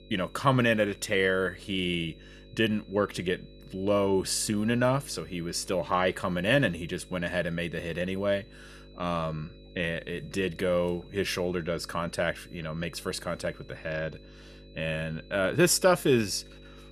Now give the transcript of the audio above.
you know coming in at a tear he didn't work to get low soon enough so he was still high coming in and he just went ahead and made the hit anyway um and it did go his shoulder does contact you know makes first contact with the head and uh, this stuff is